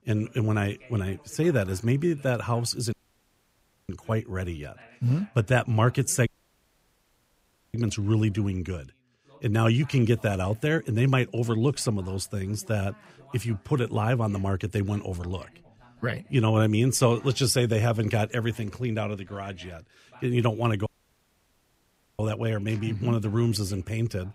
And, and when I when I say that is maybe that house isn't quite ready yet. Mm-hmm. But that market segment's really doing good. And now you can get that out there and they might overlook some of those things that if you put it live on the market, they won't overlook. Right. You know what I mean? So let's just say they haven't got everything cleaned out of the garage yet. You don't want to go that way, or maybe mm-hmm. one of the rooms isn't painted.